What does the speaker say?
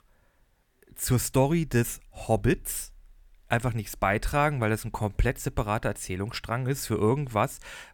zur Story des Hobbits. Einfach nichts beitragen, weil das ein komplett separater Erzählungsstrang ist für irgendwas,